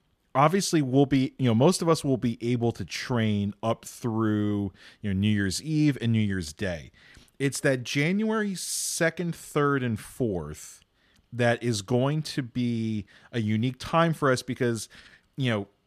obviously we'll be, you know, most of us will be able to train up through, you know, New Year's Eve and New Year's Day. It's that January 2nd, 3rd, and 4th that is going to be a unique time for us because, you know,